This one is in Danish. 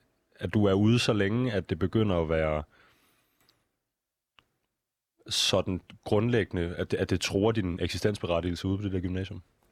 at du er ude så længe, at det begynder at være sådan grundlæggende, at det, at det tror at din eksistensberettigelse ude på det der gymnasium?